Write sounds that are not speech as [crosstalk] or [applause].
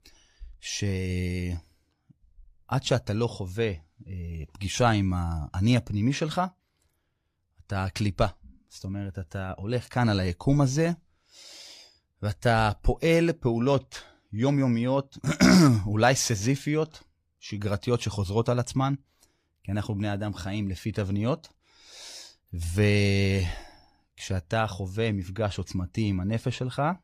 שעד שאתה לא חווה אה, פגישה עם האני הפנימי שלך, אתה קליפה. זאת אומרת, אתה הולך כאן על היקום הזה, ואתה פועל פעולות יומיומיות, [coughs] אולי סזיפיות, שגרתיות שחוזרות על עצמן, כי אנחנו בני אדם חיים לפי תבניות, וכשאתה חווה מפגש עוצמתי עם הנפש שלך,